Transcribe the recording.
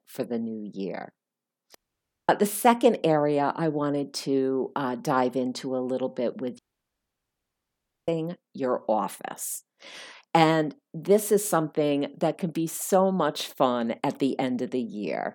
for the new year. Uh, the second area I wanted to uh, dive into a little bit with organizing your office and this is something that can be so much fun at the end of the year